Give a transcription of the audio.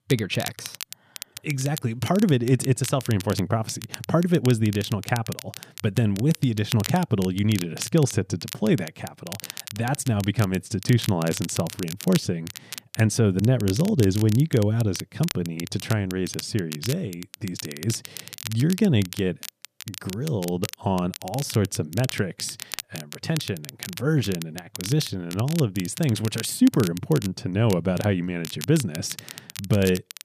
bigger checks exactly part of it it's, it's a self-reinforcing prophecy part of it was the additional capital but then with the additional capital you needed a skill set to deploy that capital that's now become institutionalized and self-reinforcing and so the net result is when you go out as a company to try and raise a series a these days you're going to get grilled on all sorts of metrics and retention and conversion and acquisition and all of these things which are super important to know about how you manage your business but